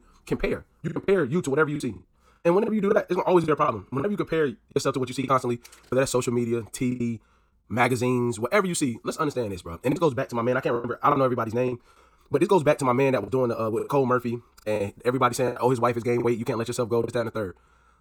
compare you compare you to whatever you see and whenever you do that it's gonna always be a problem whenever you compare yourself to what you see constantly whether that's social media tv magazines whatever you see let's understand this bro and this goes back to my man i can't remember i don't know everybody's name but this goes back to my man that was doing the uh, with Nicole Murphy and everybody saying, like, oh, his wife is gaining weight, you can't let yourself go, this, that, and the third.